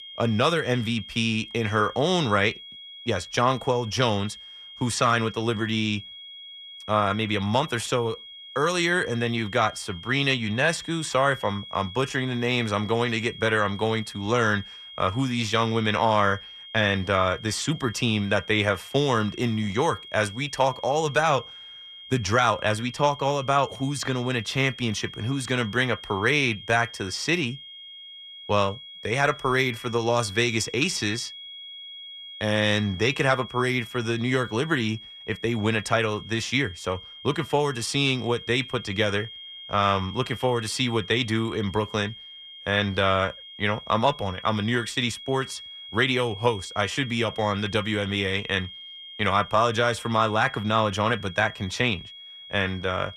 another MVP in her own right. Yes, Jonquil Jones, who signed with the Liberty uh, maybe a month or so earlier. And then you've got Sabrina Unesco. Sorry if I'm I'm butchering the names. I'm going to get better. I'm going to learn uh, who these young women are and uh, this super team that they have formed in New York as we talk all about the drought as we talk all about who's going to win a championship and who's going to bring a parade back to the city well they had a parade for the Las Vegas Aces and they could have a parade for the New York Liberty if they win a title this year so looking forward to seeing what they put together um looking forward to see what they do in Brooklyn and uh you know I'm up on it I'm a New York City sports radio host I should be up on the WNBA and you know, I apologize for my lack of knowledge on it, but that can change, and uh,